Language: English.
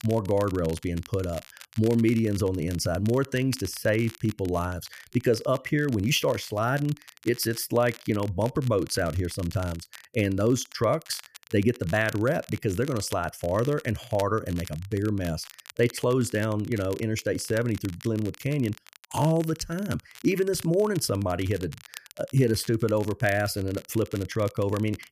more guardrails being put up. More medians on the inside, more things to save people lives. Because up here, when you start sliding, it's it's like you know bumper boats out here sometimes. And those trucks, they get the bad rep because they're going to slide farther and harder and make a bigger mess. They close down you know Interstate seventy through Glenwood Canyon all the time. Even this morning, somebody hit a uh, hit a stupid overpass and ended up flipping a truck over. I mean,